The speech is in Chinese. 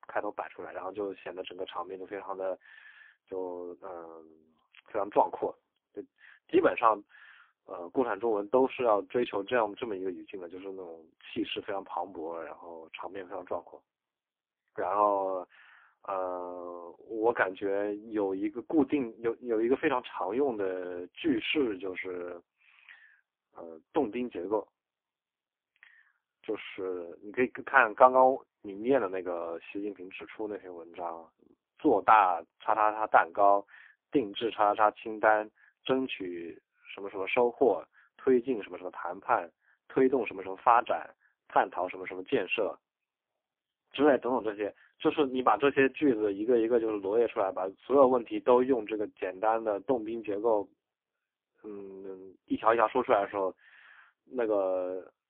开头摆出来，然后就显得整个场面就非常的，就嗯，非常壮阔，就基本上呃，共产中文都是要追求这样这么一个语境的，就是那种气势非常磅礴，然后场面非常壮阔，然后。呃，我感觉有一个固定，有有一个非常常用的句式，就是呃动宾结构，就是你可以看刚刚你念的那个习近平指出那篇文章，做大叉叉叉蛋糕，定制叉叉叉清单，争取什么什么收获，推进什么什么谈判，推动什么什么发展，探讨什么什么建设。之类等等这些，就是你把这些句子一个一个就是罗列出来，把所有问题都用这个简单的动宾结构，嗯，一条一条说出来的时候，那个